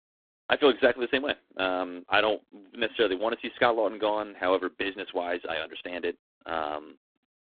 I feel exactly the same way. Um, I don't necessarily want to see Scott Lawton gone. However, business wise, I understand it, um,